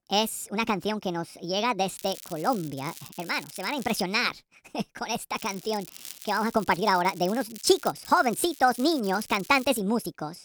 es una canción que nos llega desde Colombia. Hermanos, se van a impresionar con esta canción que vamos a compartir ahora de unos chicos, jovencitos, niños, cantantes y músicos,